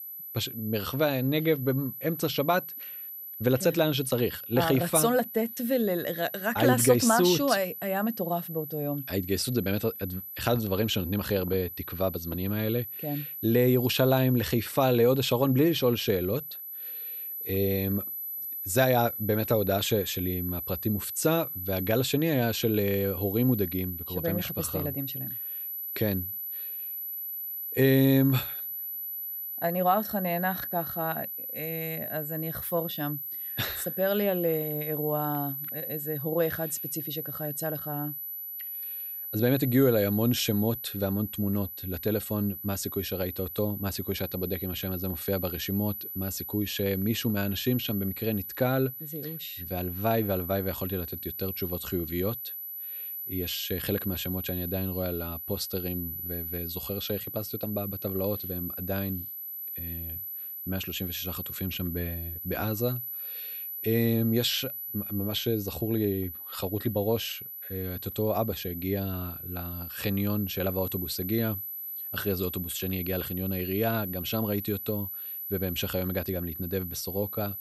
מרחבי הנגב באמצע שבת ולצאת כן. לאן שצריך לחיפה. הרצון לתת ורק ול... לעשות משהו היה מטורף באותו יום. ההתגייסות זה באמת אחד הדברים שנותנים הכי הרבה תקווה בזמנים האלה. כן. לירושלים, לחיפה, להוד השרון, בלי לשאול שאלות. כן. זה היה באמת ההודעה ש... שלי עם הפרטים מופצה, והגל השני היה של הורים מודאגים וקרובי משפחה. שווהים לחפש את הילדים שלהם. כן. אני רואה אותך נאנח ככה, אז אני אחפור שם. ספר לי על אירוע, איזה הורה אחד ספציפי שככה יצא לך. אז באמת הגיעו אליי המון שמות והמון תמונות לטלפון, מה הסיכוי שראית אותו, מה הסיכוי שאתה בודק אם השם הזה מופיע ברשימות, מה הסיכוי שמישהו מהאנשים שם במקרה נתקל. איזה יאוש. והלוואי והלוואי ויכולתי לתת יותר תשובות חיוביות. יש חלק מהשמות שאני עדיין רואה על הפוסטרים, ו- וזוכר שחיפשתי אותם בטבלאות, והם עדיין... 136 חטופים שם בעזה. יש ממש זכור לי, חרוט לי בראש, את אותו אבא שהגיע לחניון שאליו האוטובוס הגיע. אחרי זה אוטובוס שני הגיע לחניון העירייה, גם שם ראיתי אותו, ובהמשך היום הגעתי גם להתנדב בסורוקה,